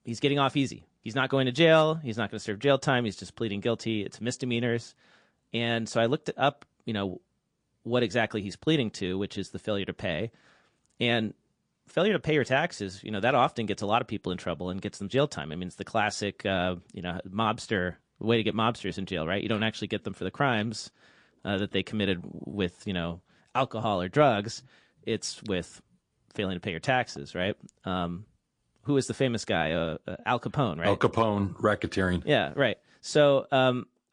he's getting off easy. He's not going to jail. He's not going to serve jail time. He's just pleading guilty. It's misdemeanors. And so I looked up, you know, what exactly he's pleading to, which is the failure to pay. And Failure to pay your taxes, you know, that often gets a lot of people in trouble and gets them jail time. I mean, it's the classic, uh, you know, mobster way to get mobsters in jail, right? You don't actually get them for the crimes uh, that they committed with, you know, alcohol or drugs. It's with failing to pay your taxes, right? Um, who is the famous guy, uh, Al Capone, right? Al Capone, racketeering. Yeah, right. So um,